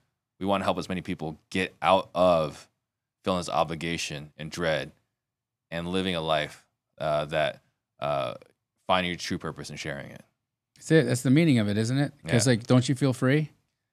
we want to help as many people get out of feeling this obligation and dread and living a life uh, that uh Finding your true purpose and sharing it. That's it. That's the meaning of it, isn't it? Because, yeah. like, don't you feel free?